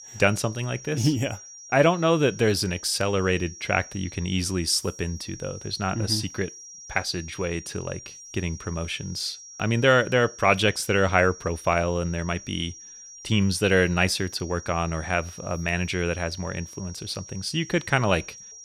done something like this yeah i don't know that there's an accelerated track that you can easily slip into though there's not mm-hmm. a secret passageway to like getting promotions i mean there are there are projects that are higher profile and there might be teams that are nicer to work on or have a manager that has more influence or something so you could kind of like